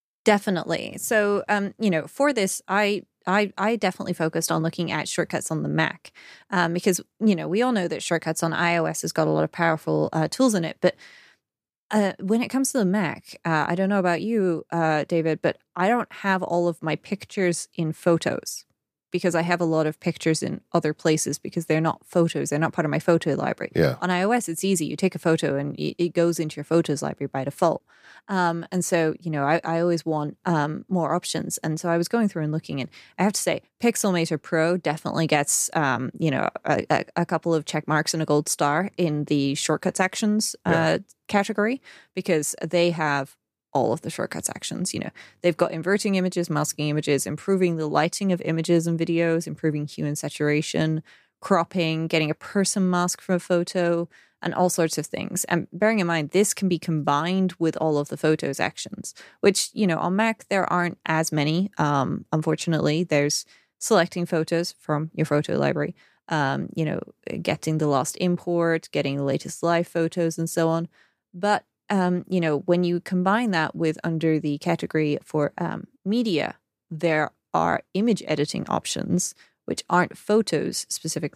definitely so um you know for this i i i definitely focused on looking at shortcuts on the mac um because you know we all know that shortcuts on ios has got a lot of powerful uh, tools in it but uh when it comes to the mac uh, i don't know about you uh david but i don't have all of my pictures in photos because I have a lot of pictures in other places because they're not photos. They're not part of my photo library. Yeah. On iOS, it's easy. You take a photo and it goes into your photos library by default. Um, and so, you know, I, I always want um, more options. And so I was going through and looking, and I have to say, Pixelmator Pro definitely gets, um, you know, a, a couple of check marks and a gold star in the shortcut sections yeah. uh, category because they have. All of the shortcuts actions you know they've got inverting images masking images improving the lighting of images and videos improving hue and saturation cropping getting a person mask from a photo and all sorts of things and bearing in mind this can be combined with all of the photo's actions which you know on mac there aren't as many um unfortunately there's selecting photos from your photo library um you know getting the last import getting the latest live photos and so on but um, you know, when you combine that with under the category for um, media, there are image editing options which aren't photos specific.